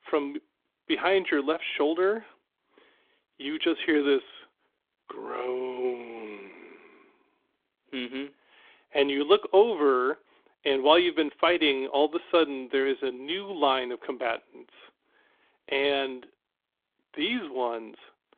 from behind your left shoulder, you just hear this groan. Mm-hmm. And you look over, and while you've been fighting, all of a sudden there is a new line of combatants. And these ones